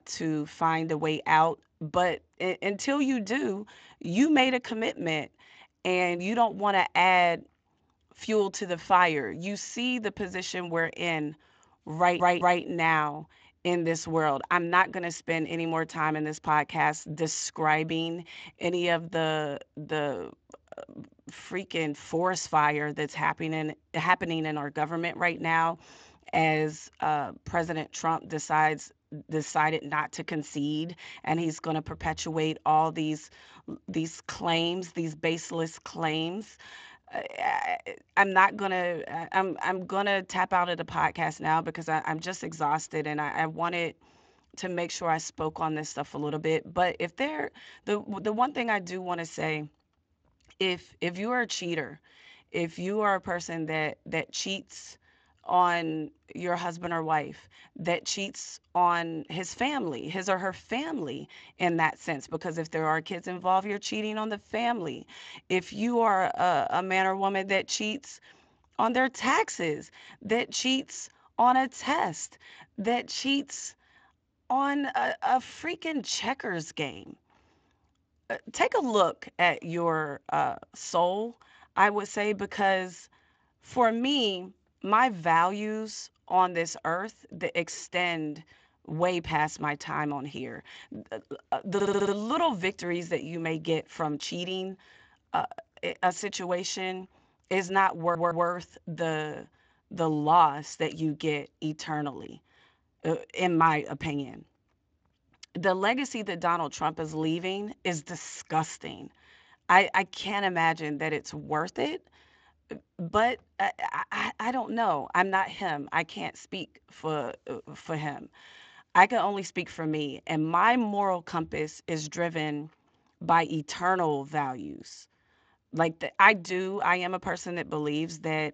to find a way out. But it, until you do, you made a commitment and you don't want to add fuel to the fire. You see the position we're in right now in this world. I'm not gonna spend any more time in this podcast describing any of the the. Uh, Freaking forest fire that's happening happening in our government right now, as uh, President Trump decides decided not to concede and he's going to perpetuate all these these claims, these baseless claims. I, I'm not gonna I'm I'm gonna tap out of the podcast now because I, I'm just exhausted and I, I wanted to make sure I spoke on this stuff a little bit. But if there the the one thing I do want to say. If if you are a cheater, if you are a person that that cheats on your husband or wife, that cheats on his family, his or her family in that sense, because if there are kids involved, you're cheating on the family. If you are a, a man or woman that cheats on their taxes, that cheats on a test, that cheats on a, a freaking checkers game take a look at your uh, soul, I would say, because for me, my values on this earth that extend way past my time on here. The little victories that you may get from cheating uh, a situation is not worth the the loss that you get eternally in my opinion. The legacy that Donald Trump is leaving is disgusting. I, I can't imagine that it's worth it. But I, I I don't know. I'm not him. I can't speak for for him. I can only speak for me. And my moral compass is driven by eternal values. Like the, I do. I am a person that believes that